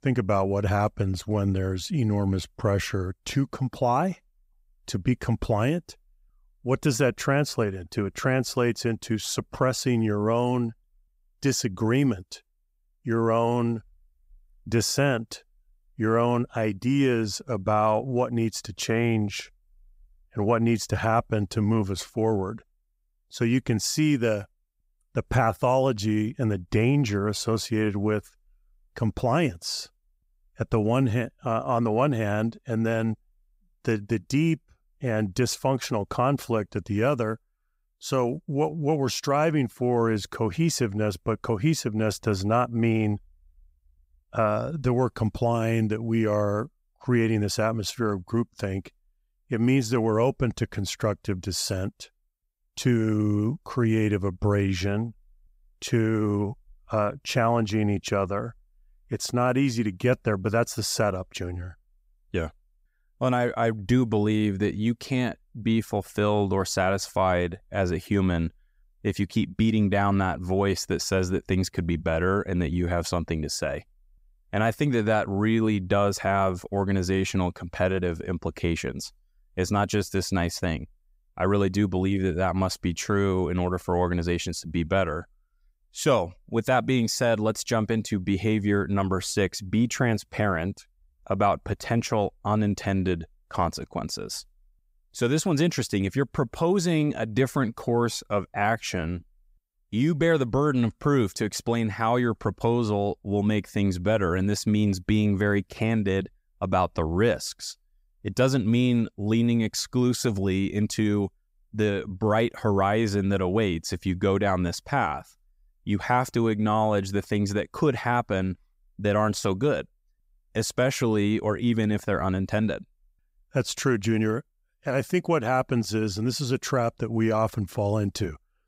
Think about what happens when there's enormous pressure to comply, to be compliant. What does that translate into? It translates into suppressing your own disagreement, your own dissent your own ideas about what needs to change and what needs to happen to move us forward so you can see the the pathology and the danger associated with compliance at the one hand, uh, on the one hand and then the the deep and dysfunctional conflict at the other so what what we're striving for is cohesiveness but cohesiveness does not mean uh, that we're complying, that we are creating this atmosphere of groupthink. It means that we're open to constructive dissent, to creative abrasion, to uh, challenging each other. It's not easy to get there, but that's the setup, Junior. Yeah. Well, and I, I do believe that you can't be fulfilled or satisfied as a human if you keep beating down that voice that says that things could be better and that you have something to say. And I think that that really does have organizational competitive implications. It's not just this nice thing. I really do believe that that must be true in order for organizations to be better. So, with that being said, let's jump into behavior number six be transparent about potential unintended consequences. So, this one's interesting. If you're proposing a different course of action, you bear the burden of proof to explain how your proposal will make things better. And this means being very candid about the risks. It doesn't mean leaning exclusively into the bright horizon that awaits if you go down this path. You have to acknowledge the things that could happen that aren't so good, especially or even if they're unintended. That's true, Junior. And I think what happens is, and this is a trap that we often fall into